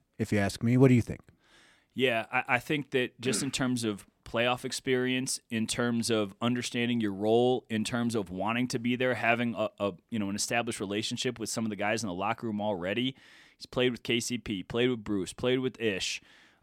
if you ask me. What do you think? Yeah, I, I think that just in terms of playoff experience, in terms of understanding your role, in terms of wanting to be there, having a, a you know an established relationship with some of the guys in the locker room already. He's played with KCP, played with Bruce, played with Ish.